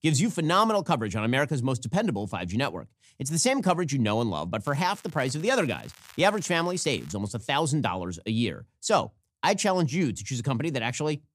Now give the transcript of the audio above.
gives you phenomenal coverage on America's most dependable 5G network. It's the same coverage you know and love, but for half the price of the other guys. The average family saves almost $1,000 a year. So... I challenge you to choose a company that actually